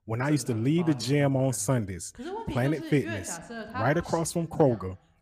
when i used to leave the gym on sundays planet fitness right across from kroger